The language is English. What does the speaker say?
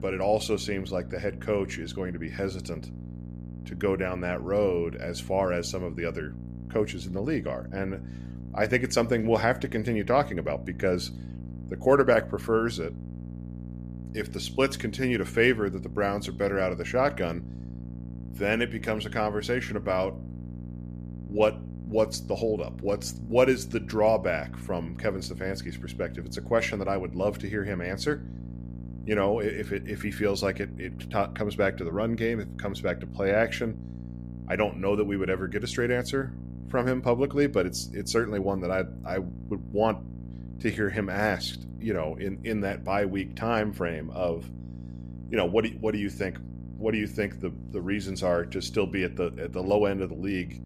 it also seems like the head coach is going to be hesitant to go down that road as far as some of the other coaches in the league are. And I think it's something we'll have to continue talking about because the quarterback prefers it. If the splits continue to favor that the Browns are better out of the shotgun, then it becomes a conversation about what. What's the holdup? What's what is the drawback from Kevin Stefanski's perspective? It's a question that I would love to hear him answer. You know, if it if he feels like it, it ta- comes back to the run game. It comes back to play action. I don't know that we would ever get a straight answer from him publicly, but it's it's certainly one that I I would want to hear him asked. You know, in in that bi week time frame of, you know, what do you, what do you think what do you think the the reasons are to still be at the at the low end of the league